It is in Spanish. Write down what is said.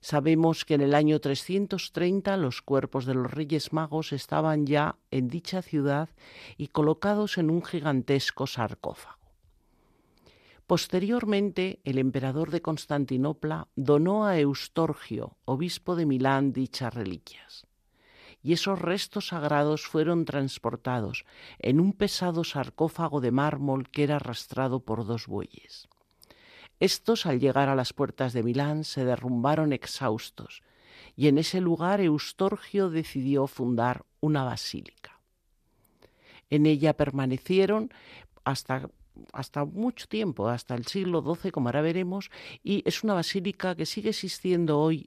Sabemos que en el año 330 los cuerpos de los reyes magos estaban ya en dicha ciudad y colocados en un gigantesco sarcófago. Posteriormente el emperador de Constantinopla donó a Eustorgio, obispo de Milán, dichas reliquias, y esos restos sagrados fueron transportados en un pesado sarcófago de mármol que era arrastrado por dos bueyes. Estos, al llegar a las puertas de Milán, se derrumbaron exhaustos, y en ese lugar Eustorgio decidió fundar una basílica. En ella permanecieron hasta, hasta mucho tiempo, hasta el siglo XII, como ahora veremos, y es una basílica que sigue existiendo hoy